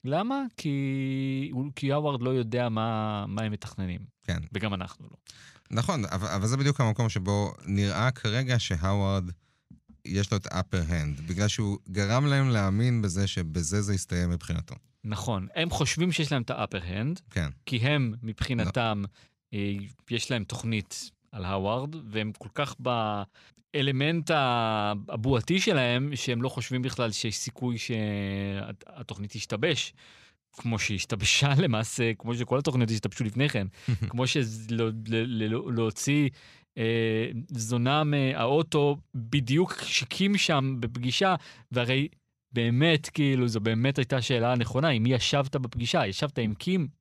למה? כי... כי הווארד לא יודע מה... מה הם מתכננים. כן. וגם אנחנו לא. נכון, אבל זה בדיוק המקום שבו נראה כרגע שהווארד, יש לו את upper hand, בגלל שהוא גרם להם להאמין בזה שבזה זה הסתיים מבחינתו. נכון, הם חושבים שיש להם את ה- upper hand, כן. כי הם, מבחינתם, לא. יש להם תוכנית על הווארד, והם כל כך ב... אלמנט הבועתי שלהם שהם לא חושבים בכלל שיש סיכוי שהתוכנית תשתבש כמו שהשתבשה למעשה כמו שכל התוכניות השתבשו לפני כן <jerky. gül> כמו שלהוציא uh, זונה מהאוטו בדיוק שיקים שם בפגישה והרי. באמת, כאילו, זו באמת הייתה שאלה נכונה, עם מי ישבת בפגישה? ישבת עם קים?